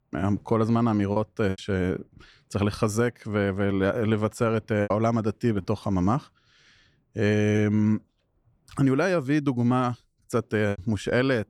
כל הזמן אמירות שצריך לחזק ו- ולבצר את העולם הדתי בתוך הממ"ח. <אם-> אני אולי אביא דוגמה קצת